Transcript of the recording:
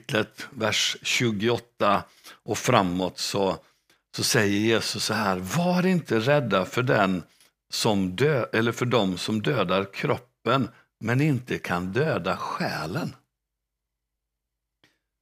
vers 28 och framåt, så, så säger Jesus så här. Var inte rädda för den som dö, eller för dem som dödar kroppen, men inte kan döda själen.